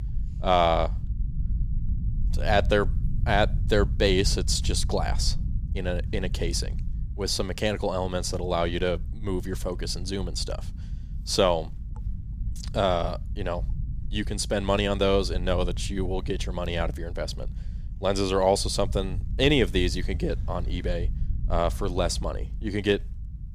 uh, at their at their base it's just glass in a, in a casing with some mechanical elements that allow you to move your focus and zoom and stuff. So, uh, you know, you can spend money on those and know that you will get your money out of your investment. Lenses are also something, any of these you can get on eBay uh, for less money. You can get